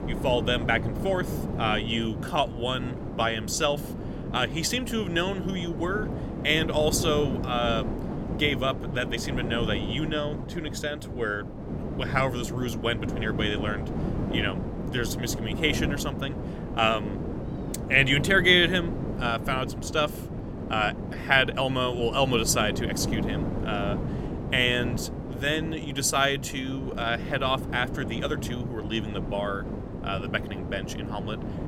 You followed them back and forth. Uh, you caught one by himself. Uh, he seemed to have known who you were, and also uh, gave up that they seem to know that you know to an extent. Where, however, this ruse went between everybody, they learned, you know, there's some miscommunication or something. Um, and you interrogated him, uh, found out some stuff, uh, had Elmo, well, Elmo decide to execute him, uh, and then you decide to uh, head off after the other two who were leaving the bar. Uh, the beckoning bench in Homlet